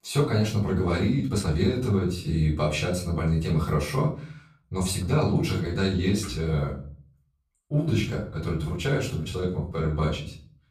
все, конечно, проговорить, посоветовать и пообщаться на больные темы хорошо, но всегда лучше, когда есть удочка, которую ты вручаешь, чтобы человек мог порыбачить.